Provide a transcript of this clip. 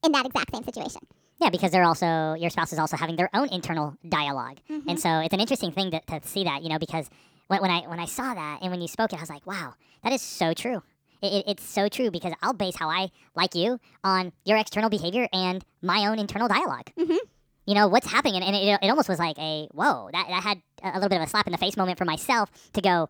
in that exact same situation yeah because they're also your spouse is also having their own internal dialogue mm-hmm. and so it's an interesting thing to, to see that you know because when, when i when I saw that and when you spoke it i was like wow that is so true It, it it's so true because i'll base how i like you on your external behavior and my own internal dialogue mm-hmm. you know what's happening and, and it, it, it almost was like a whoa that, that had a little bit of a slap in the face moment for myself to go,